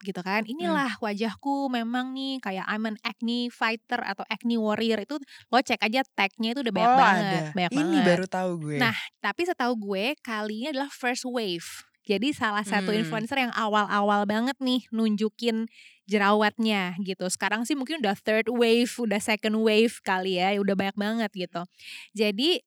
gitu kan, inilah hmm. wajahku memang nih kayak I'm an acne fighter atau acne warrior itu lo cek aja tagnya itu udah banyak oh, banget ada. Banyak Ini banget. baru tahu gue Nah tapi setahu gue kali ini adalah first wave jadi salah satu influencer hmm. yang awal-awal banget nih nunjukin jerawatnya gitu. Sekarang sih mungkin udah third wave, udah second wave kali ya, udah banyak banget gitu. Jadi